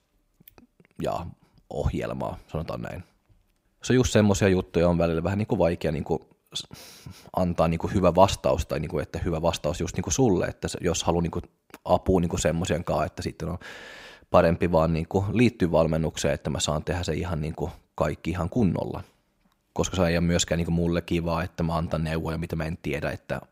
ja ohjelmaa, sanotaan näin. Se on just semmoisia juttuja, on välillä vähän niinku vaikea niinku antaa niinku hyvä vastaus, tai niinku, että hyvä vastaus just niinku sulle, että jos haluaa niinku apua niinku semmoisen kanssa, että sitten on parempi vaan niinku liittyä valmennukseen, että mä saan tehdä se ihan niinku kaikki ihan kunnolla. Koska se ei ole myöskään niinku mulle kivaa, että mä antan neuvoja, mitä mä en tiedä, että